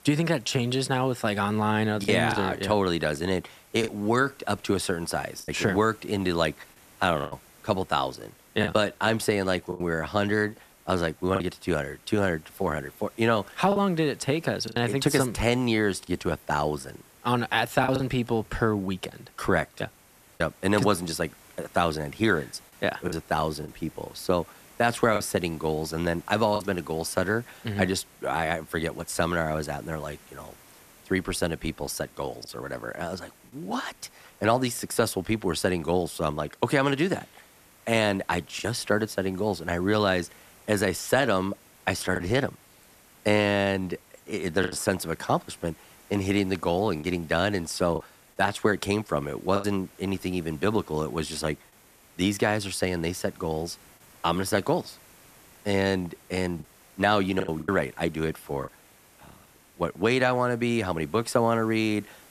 Do you think that changes now with like online other Yeah, things or, it uh, yeah. totally does. And it it worked up to a certain size. Like sure. it worked into like, I don't know, a couple thousand. Yeah. But I'm saying like when we we're a hundred. I was like, we want to get to 200, 200 to 400, four. You know, how long did it take us? I mean, I it think it took some, us ten years to get to a thousand. On a thousand people per weekend. Correct. Yeah. Yep. And it wasn't just like a thousand adherents. Yeah. It was a thousand people. So that's where I was setting goals, and then I've always been a goal setter. Mm-hmm. I just I, I forget what seminar I was at, and they're like, you know, three percent of people set goals or whatever, and I was like, what? And all these successful people were setting goals, so I'm like, okay, I'm going to do that, and I just started setting goals, and I realized. As I set them, I started to hit them. And it, there's a sense of accomplishment in hitting the goal and getting done. and so that's where it came from. It wasn't anything even biblical. It was just like, these guys are saying they set goals, I'm going to set goals. and And now, you know, you're right, I do it for what weight i want to be how many books i want to read